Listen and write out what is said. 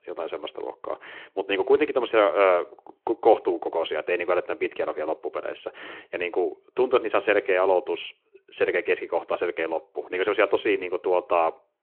jotain sellaista luokkaa. Mutta niin kuitenkin tämmöisiä äh, kohtuukokoisia, ettei niin älyttömän pitkiä lopia loppupeleissä. Ja niin tuntuu, että niissä on selkeä aloitus, selkeä keskikohta, selkeä loppu. Niin kuin tosi niin kuin tuota,